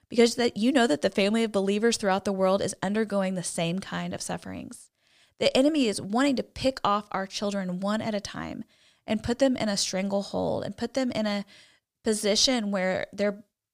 because the, you know that the family of believers throughout the world is undergoing the same kind of sufferings. The enemy is wanting to pick off our children one at a time and put them in a stranglehold and put them in a position where their